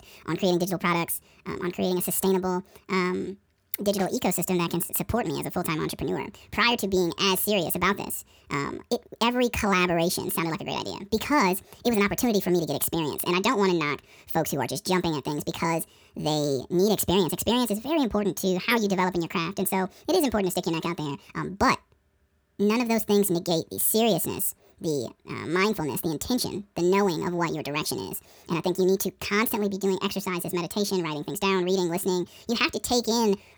on creating digital products, um, on creating a sustainable um, digital ecosystem that can s- support me as a full-time entrepreneur. Prior to being as serious about this, um, it every collaboration sounded like a great idea because. It was an opportunity for me to get experience. And I don't want to knock folks who are just jumping at things because they need experience. Experience is very important to how you develop in your craft. And so it is important to stick your neck out there. Um, but none of those things negate the seriousness, the uh, mindfulness, the intention, the knowing of what your direction is. And I think you need to constantly be doing exercises, meditation, writing things down, reading, listening. You have to take in